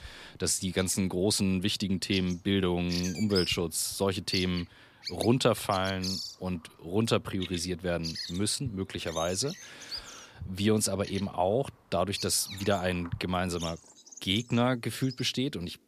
dass die ganzen großen, wichtigen Themen Bildung, Umweltschutz, solche Themen runterfallen und runterpriorisiert werden müssen, möglicherweise. Wir uns aber eben auch dadurch, dass wieder ein gemeinsamer Gegner gefühlt besteht und ich